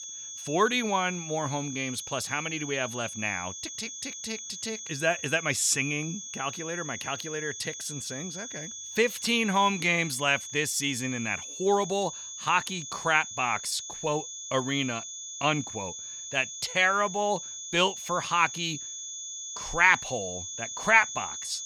41 more home games plus how many do we have left now tick tick tick tick tick is that is that my singing calculator my calculator ticks and sings okay 15 home games left this season in that horrible hockey crap box quote arena unquote that terrible built for hockey crap hole that crap box